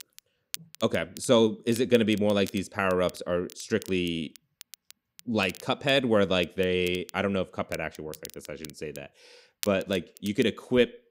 Okay. So is it going to be more like these power ups are strictly like Cuphead, where like they, I don't know if Cuphead actually works like this. I shouldn't say that. But like you could equip